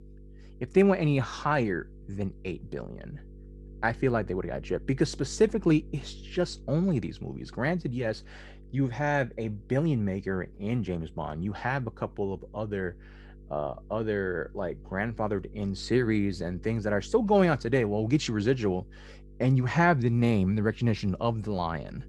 If they went any higher than 8 billion, I feel like they would have got gypped. because specifically it's just only these movies. Granted, yes, you have a billion maker in James Bond. You have a couple of other, uh, other like grandfathered in series and things that are still going on today. Well, we'll get you residual. And you have the name, the recognition of The Lion.